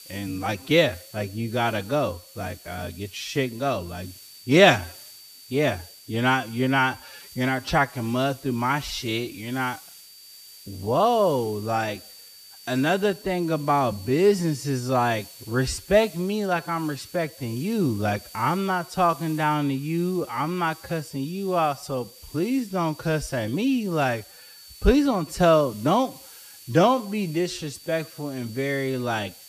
and like, yeah, like you gotta go. Like, uh get your shit and go. Like, yeah, yeah. You're not, you're not, you're not tracking mud through my shit. You're not, whoa, like. Another thing about business is like respect me like I'm respecting you like I'm not talking down to you I'm not cussing you out so please don't cuss at me like please don't tell don't don't be disrespectful and very like